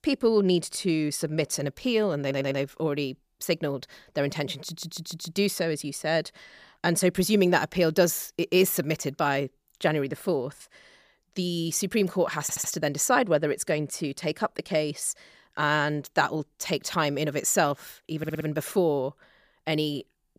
people need to submit an appeal and they've already signalled their intention to do so, as you said. And so presuming that appeal does it is submitted by January the 4th, the Supreme Court has to then decide whether it's going to take up the case and that will take time in of itself even before any